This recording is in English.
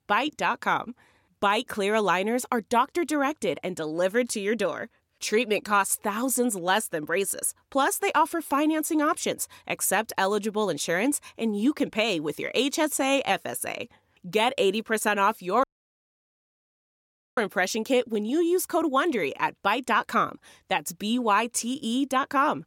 bite.com bite clear aligners are doctor-directed and delivered to your door treatment costs thousands less than braces plus they offer financing options accept eligible insurance and you can pay with your hsa fsa Get 80% off your impression kit when you use code WONDERY at bite.com. That's Byte.com. That's B-Y-T-E dot com.